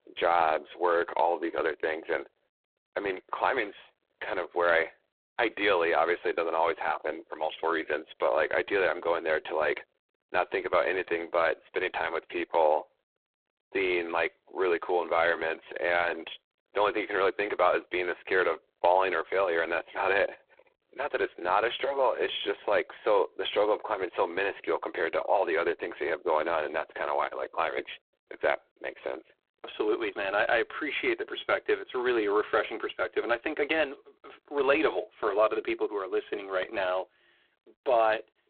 jobs, work, all of these other things. And I mean, climbing's kind of where I ideally, obviously, it doesn't always happen for multiple reasons, but like ideally, I'm going there to like not think about anything but spending time with people, seeing like really cool environments. And the only thing you can really think about is being as scared of falling or failure. And that's about it. Not that it's not a struggle, it's just like so the struggle of climbing is so minuscule compared to all the other things that you have going on. And that's kind of why I like climbing, if that makes sense. Absolutely, man. I, I appreciate the perspective. It's really a really refreshing perspective. And I think, again, f- relatable for a lot of the people who are listening right now. But